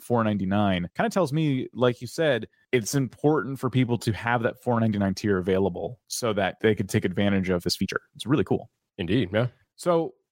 four ninety nine kind of tells me, like you said, it's important for people to have that four ninety nine tier available so that they could take advantage of this feature. It's really cool, indeed. Yeah. So